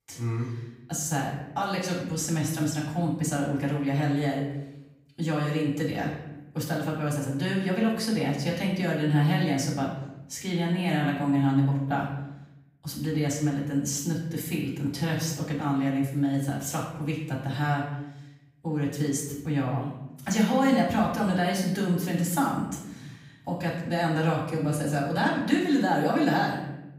Mm. alltså så här, Alex åker på semester med sina kompisar olika roliga helger. Jag gör inte det. Och Istället för att behöva säga så här, Du jag vill också det, så jag tänkte göra det den här helgen. Så bara skriver jag ner alla gånger han är borta. Och Så blir det som en liten snuttefilt, en tröst och en anledning för mig så här, svart på vitt att det här är orättvist. Och jag... Alltså jag hör ju när jag pratar om det, det där är så dumt för det inte är inte sant. Mm. Och att det enda raka är att bara säga där du vill det där och jag vill det här.